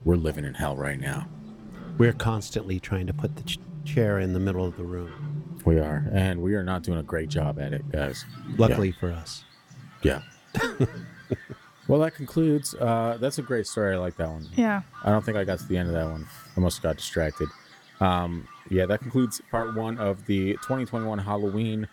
we're living in hell right now we're constantly trying to put the ch- chair in the middle of the room we are and we are not doing a great job at it guys, guys. luckily yeah. for us yeah well that concludes uh that's a great story i like that one yeah i don't think i got to the end of that one i must have got distracted um. Yeah, that concludes part one of the 2021 Halloween